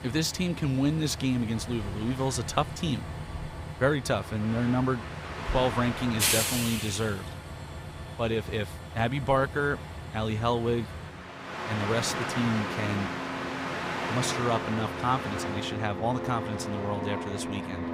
if this team can win this game against Louisville, Louisville is a tough team, very tough, and their number twelve ranking is definitely deserved. But if if Abby Barker, Allie Helwig, and the rest of the team can muster up enough confidence, and they should have all the confidence in the world after this weekend.